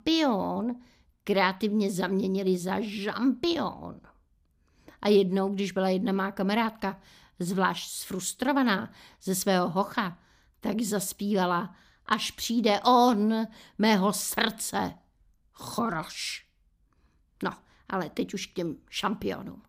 kreativně zaměnili za žampion. A jednou, když byla jedna má kamarádka zvlášť zfrustrovaná ze svého hocha, tak zaspívala, až přijde on mého srdce, choroš. No, ale teď už k těm šampionům.